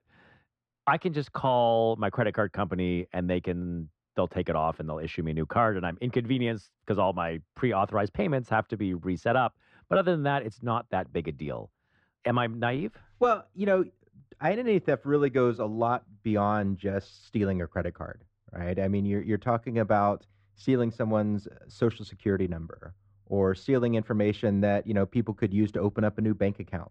i can just call my credit card company and they can they'll take it off and they'll issue me a new card and i'm inconvenienced because all my pre-authorized payments have to be reset up but other than that it's not that big a deal am i naive well you know identity theft really goes a lot beyond just stealing a credit card right i mean you're, you're talking about stealing someone's social security number or stealing information that you know people could use to open up a new bank